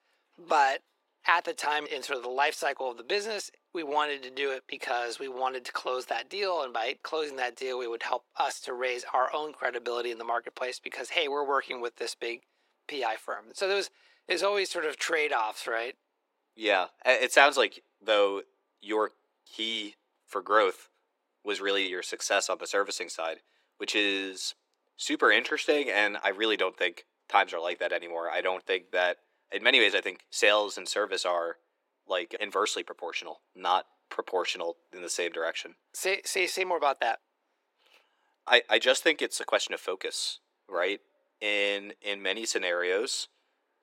But at the time, in sort of the life cycle of the business, we wanted to do it because we wanted to close that deal, and by closing that deal, we would help us to raise our own credibility in the marketplace. Because hey, we're working with this big PI firm, so there was. Is always sort of trade-offs, right? Yeah. It sounds like though your key for growth was really your success on the servicing side, which is super interesting. And I really don't think times are like that anymore. I don't think that in many ways I think sales and service are like inversely proportional, not proportional in the same direction. Say say say more about that. I I just think it's a question of focus, mm-hmm. right? In in many scenarios